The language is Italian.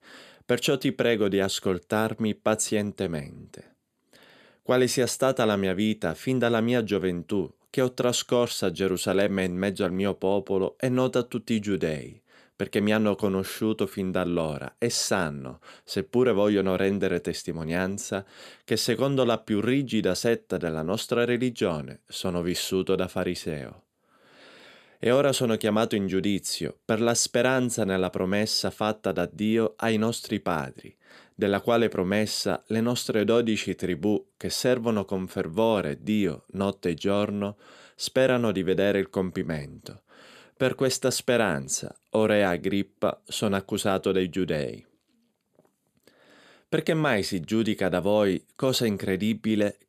perciò ti prego di ascoltarmi pazientemente. Quale sia stata la mia vita fin dalla mia gioventù, che ho trascorso a Gerusalemme in mezzo al mio popolo, e nota a tutti i giudei perché mi hanno conosciuto fin da allora e sanno, seppure vogliono rendere testimonianza, che secondo la più rigida setta della nostra religione sono vissuto da fariseo. E ora sono chiamato in giudizio per la speranza nella promessa fatta da Dio ai nostri padri, della quale promessa le nostre dodici tribù, che servono con fervore Dio notte e giorno, sperano di vedere il compimento. Per questa speranza, o Re Agrippa, sono accusato dei giudei. Perché mai si giudica da voi, cosa incredibile,